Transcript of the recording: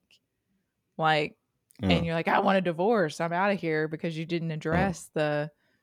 like, yeah. and you're like, I want a divorce, I'm out of here because you didn't address yeah. the